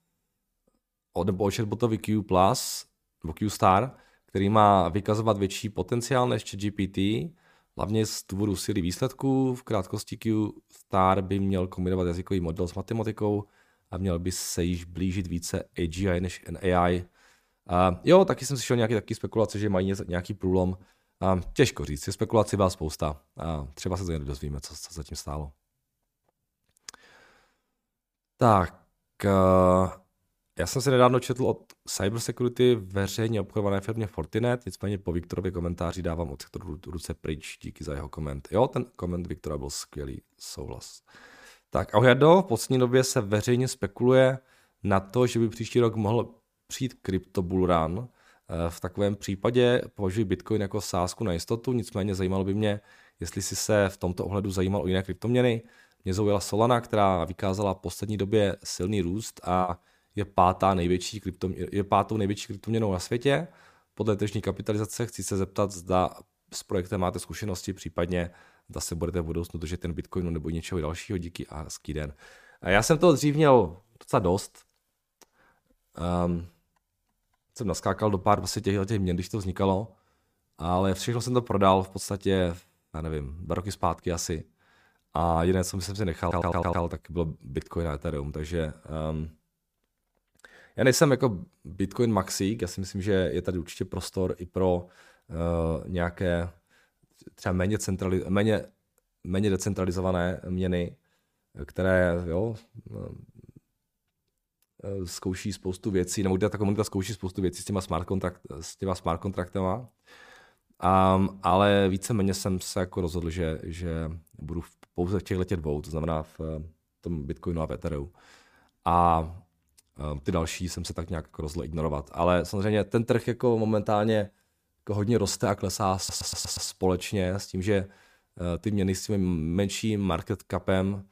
nebo o Q+, nebo Q Star, který má vykazovat větší potenciál než GPT, hlavně z tvůru síly výsledků. V krátkosti Q Star by měl kombinovat jazykový model s matematikou a měl by se již blížit více AGI než NAI. Uh, jo, taky jsem slyšel nějaké taky spekulace, že mají ně, nějaký průlom. Uh, těžko říct, je spekulací byla spousta. Uh, třeba se za něj dozvíme, co se zatím stálo. Tak, uh, já jsem se nedávno četl od Cybersecurity veřejně obchodované firmě Fortinet, nicméně po Viktorově komentáři dávám od ruce pryč, díky za jeho koment. Jo, ten koment Viktora byl skvělý, souhlas. Tak a v poslední době se veřejně spekuluje na to, že by příští rok mohl přijít Crypto bull Run. V takovém případě považuji Bitcoin jako sázku na jistotu, nicméně zajímalo by mě, jestli si se v tomto ohledu zajímal o jiné kryptoměny. Mě zaujala Solana, která vykázala v poslední době silný růst a je, pátá největší kryptom, je pátou největší kryptoměnou na světě. Podle dnešní kapitalizace chci se zeptat, zda s projektem máte zkušenosti, případně zase budete v budoucnu protože ten bitcoin nebo něčeho dalšího. Díky a hezký den. Já jsem to dřív měl docela dost. Um, jsem naskákal do pár, vlastně těch mě, když to vznikalo, ale všechno jsem to prodal v podstatě, já nevím, dva roky zpátky asi. A jediné, co jsem si nechal, tak bylo bitcoin a ethereum. Takže. Um, já nejsem jako Bitcoin maxík, já si myslím, že je tady určitě prostor i pro uh, nějaké třeba méně, centrali- méně, méně, decentralizované měny, které jo, zkouší spoustu věcí, nebo ta komunita zkouší spoustu věcí s těma smart, kontrakt- s těma smart kontraktama. ale víceméně jsem se jako rozhodl, že, že budu v pouze v těch letě dvou, to znamená v, v tom Bitcoinu a A ty další jsem se tak nějak jako rozle ignorovat. Ale samozřejmě ten trh jako momentálně jako hodně roste a klesá společně s tím, že ty měny s tím menším market capem